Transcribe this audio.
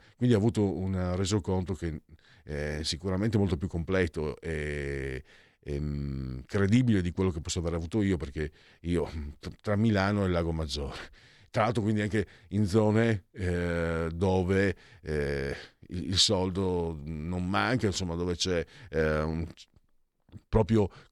quindi ha avuto un resoconto che... Eh, sicuramente molto più completo e, e mh, credibile di quello che posso aver avuto io, perché io tra Milano e Lago Maggiore, tra l'altro, quindi anche in zone eh, dove eh, il, il soldo non manca, insomma, dove c'è eh, un, proprio